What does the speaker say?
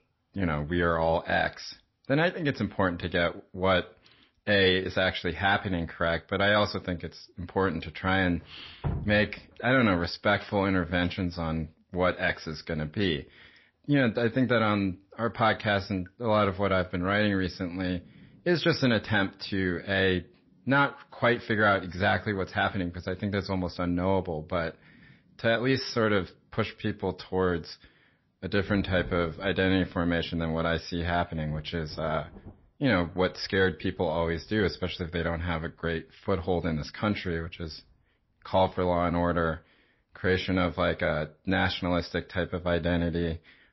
you know we are all X, then I think it's important to get what A is actually happening correct. But I also think it's important to try and Make I don't know respectful interventions on what X is going to be. You know, I think that on our podcast and a lot of what I've been writing recently is just an attempt to a not quite figure out exactly what's happening because I think that's almost unknowable, but to at least sort of push people towards a different type of identity formation than what I see happening, which is uh, you know what scared people always do, especially if they don't have a great foothold in this country, which is. Call for law and order, creation of like a nationalistic type of identity,